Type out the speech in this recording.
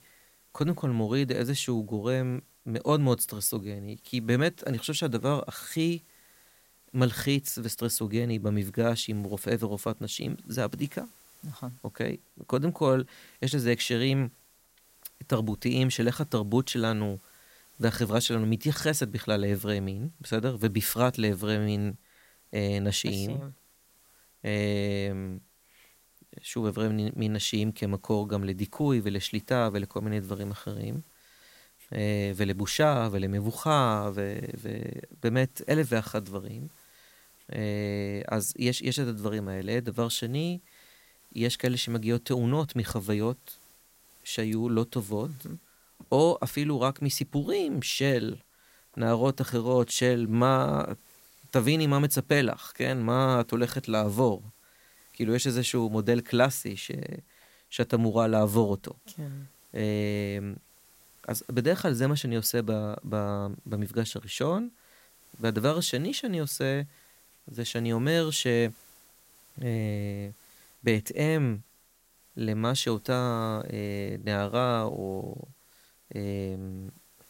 קודם כל מוריד איזשהו גורם מאוד מאוד סטרסוגני, כי באמת, אני חושב שהדבר הכי... מלחיץ וסטרסוגני במפגש עם רופאי ורופאת נשים, זה הבדיקה. נכון. אוקיי? קודם כל, יש לזה הקשרים תרבותיים של איך התרבות שלנו והחברה שלנו מתייחסת בכלל לאיברי מין, בסדר? ובפרט לאיברי מין אה, נשיים. אה, שוב, איברי מין, מין נשיים כמקור גם לדיכוי ולשליטה ולכל מיני דברים אחרים. Uh, ולבושה ולמבוכה ובאמת ו- אלף ואחת דברים. Uh, אז יש, יש את הדברים האלה. דבר שני, יש כאלה שמגיעות תאונות מחוויות שהיו לא טובות, mm-hmm. או אפילו רק מסיפורים של נערות אחרות של מה... תביני מה מצפה לך, כן? מה את הולכת לעבור. כאילו, יש איזשהו מודל קלאסי ש- שאת אמורה לעבור אותו. כן. Okay. Uh, אז בדרך כלל זה מה שאני עושה ב, ב, במפגש הראשון. והדבר השני שאני עושה, זה שאני אומר שבהתאם אה, למה שאותה אה, נערה או